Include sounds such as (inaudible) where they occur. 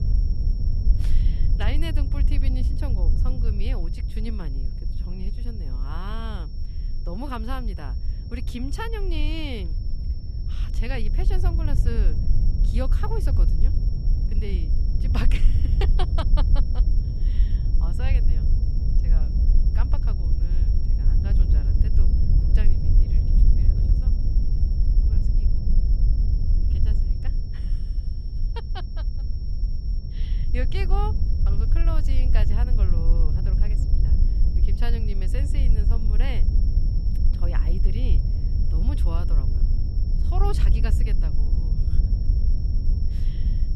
(laughs) 라인의 등불 t v 님 신청곡, 성금이의 오직 주님만이. 이렇게 정리해 주셨네요. 아, 너무 감사합니다. 우리 김찬영님. 아, 제가 이 패션 선글라스 기억하고 있었거든요? 근데 이집 밖에. 아, (laughs) 어, 써야겠네요. 제가. 깜빡하고 오늘 제가 안 가져온 줄 알았는데 또 국장님이 미리 이렇게 준비를 해 놓으셔서 자, 손글라스 끼고. 괜찮습니까? (웃음) (웃음) 이거 끼고 방송 클로징까지 하는 걸로 하도록 하겠습니다. 우리 김찬영님의 센스 있는 선물에 저희 아이들이 너무 좋아하더라고요. 서로 자기가 쓰겠다고.